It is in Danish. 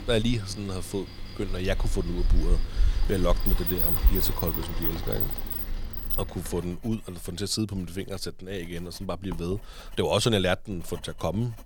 da jeg lige sådan havde fået begyndt, og jeg kunne få den ud af buret, ved at lukke med det der hirsekolbe, som de elsker, engang Og kunne få den ud, eller få den til at sidde på mine fingre, og sætte den af igen, og sådan bare blive ved. det var også sådan, jeg lærte den at få til at komme,